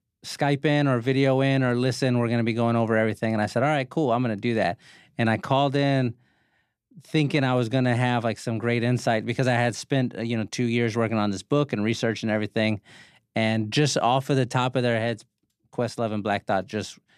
Skype in or video in or listen we're gonna be going over everything and I said all right cool I'm gonna do that and I called in thinking I was gonna have like some great insight because I had spent you know two years working on this book and research and everything and just off of the top of their heads quest 11 black dot just